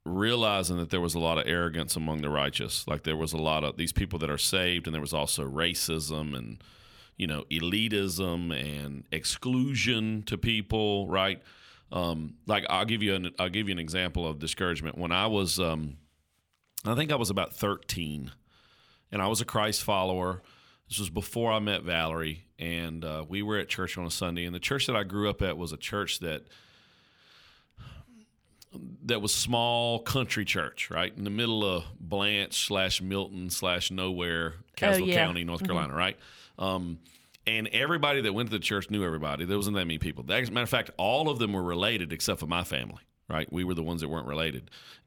realizing that there was a lot of arrogance among the righteous like there was a lot of these people that are saved and there was also racism and you know elitism and exclusion to people right um, like i'll give you an i'll give you an example of discouragement when i was um i think i was about 13 and i was a christ follower this was before i met valerie and uh, we were at church on a sunday and the church that i grew up at was a church that that was small country church right in the middle of blanche slash milton slash nowhere Castle oh, yeah. county north mm-hmm. carolina right um, and everybody that went to the church knew everybody there wasn't that many people that matter of fact all of them were related except for my family right we were the ones that weren't related